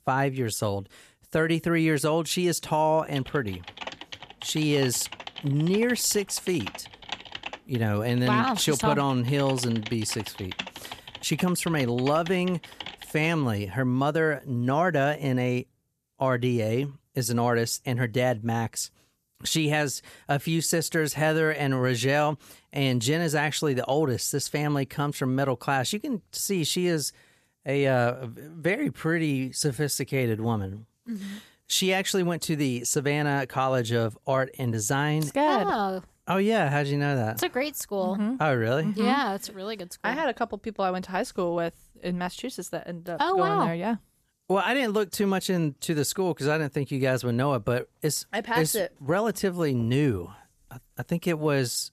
five years old 33 years old she is tall and pretty she is near six feet you know, and then wow, she'll put tall. on heels and be six feet. She comes from a loving family. Her mother Narda in a RDA is an artist, and her dad Max. She has a few sisters, Heather and Regel, and Jen is actually the oldest. This family comes from middle class. You can see she is a uh, very pretty, sophisticated woman. Mm-hmm. She actually went to the Savannah College of Art and Design. Oh yeah, how'd you know that? It's a great school. Mm-hmm. Oh really? Mm-hmm. Yeah, it's a really good school. I had a couple people I went to high school with in Massachusetts that ended up oh, going wow. there. Yeah. Well, I didn't look too much into the school because I didn't think you guys would know it, but it's I pass it's it relatively new. I think it was